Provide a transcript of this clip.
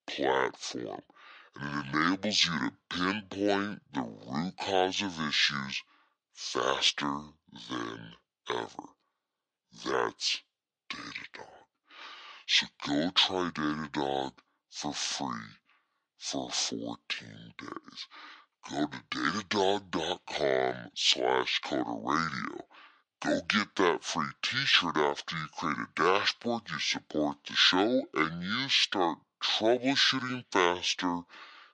platform and it enables you to pinpoint the root cause of issues faster than ever that's datadog so go try datadog for free for 14 days go to datadog.com slash radio go get that free t-shirt after you create a dashboard you support the show and you start troubleshooting faster